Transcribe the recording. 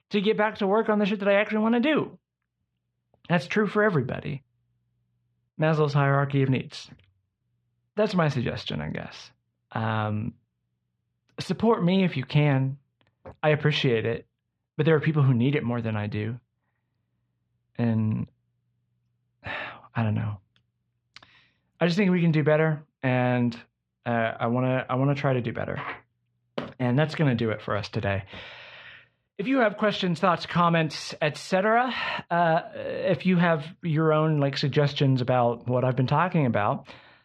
to get back to work on the shit that I actually want to do. That's true for everybody maslow's hierarchy of needs that's my suggestion i guess um, support me if you can i appreciate it but there are people who need it more than i do and i don't know i just think we can do better and uh, i want to i want to try to do better and that's going to do it for us today if you have questions thoughts comments etc uh, if you have your own like suggestions about what i've been talking about